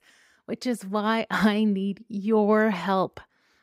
which is why I need your help.